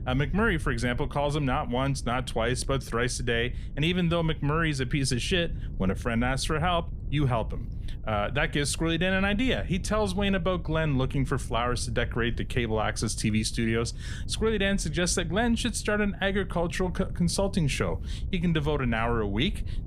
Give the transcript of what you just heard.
Uh, McMurray, for example, calls him not once, not twice, but thrice a day. And even though McMurray's a piece of shit, when a friend asks for help. You help him. Uh, that gives Squirrely Dan an idea. He tells Wayne about Glenn looking for flowers to decorate the cable access TV studios. Squirrely Dan suggests that Glenn should start an agricultural co- consulting show. He can devote an hour a week